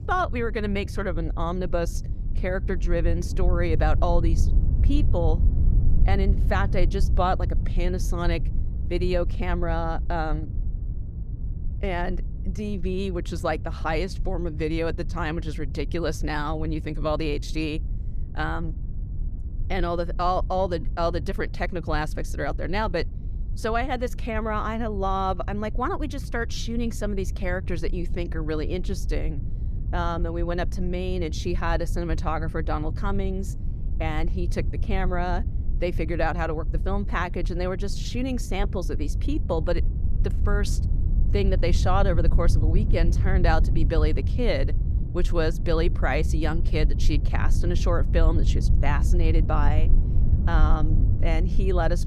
thought we were going to make sort of an omnibus, character driven story about all these people. And in fact, I just bought like a Panasonic video camera. Um, and dv which was like the highest form of video at the time which is ridiculous now when you think of all the hd um, and all the all, all the all the different technical aspects that are out there now but so i had this camera i had a love i'm like why don't we just start shooting some of these characters that you think are really interesting um, and we went up to maine and she had a cinematographer donald cummings and he took the camera they figured out how to work the film package and they were just shooting samples of these people but it, the first Thing that they shot over the course of a weekend turned out to be Billy the Kid, which was Billy Price, a young kid that she had cast in a short film that she was fascinated by, um, and he let us